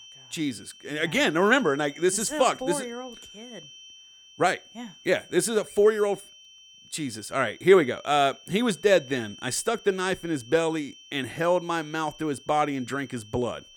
oh, jesus yeah. again remember and I, this, this is this is fucked. a four this year is, old kid right yeah. yeah this is a four year old f- Jesus. All right, here we go. Uh, he was dead then. I stuck the knife in his belly and held my mouth to his body and drank his blood.